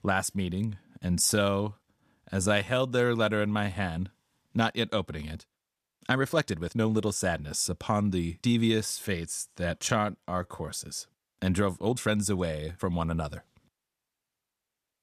last meeting, and so, as I held their letter in my hand, not yet opening it i reflected with no little sadness upon the devious fates that chart our courses and drove old friends away from one another